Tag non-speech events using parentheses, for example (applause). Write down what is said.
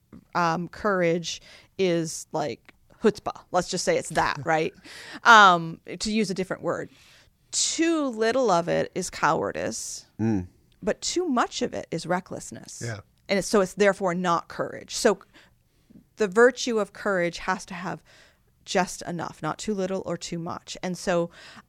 um, courage is like chutzpah. Let's just say it's that, right? (laughs) um, to use a different word. Too little of it is cowardice, mm. but too much of it is recklessness. Yeah. And so it's therefore not courage. So the virtue of courage has to have. Just enough, not too little or too much. And so,